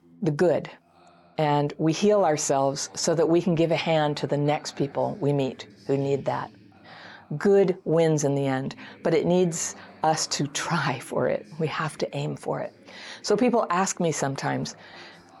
the good and we heal ourselves so that we can give a hand to the next people we meet who need that. Good wins in the end, but it needs us to try for it. We have to aim for it. So people ask me sometimes,